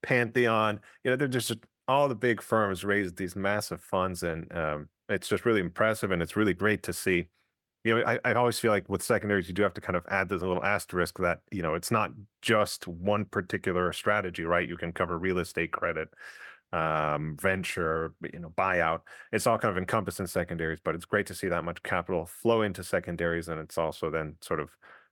Pantheon, you know, they're just, just all the big firms raised these massive funds and um, it's just really impressive and it's really great to see. You know, I, I always feel like with secondaries, you do have to kind of add this little asterisk that, you know, it's not just one particular strategy, right? You can cover real estate credit, um, venture, you know, buyout. It's all kind of encompassing secondaries, but it's great to see that much capital flow into secondaries and it's also then sort of